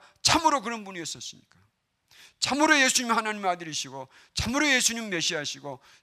참으로 그런 분이었었습니까? 참으로 예수님은 하나님의 아들이시고 참으로 예수님은 메시아시고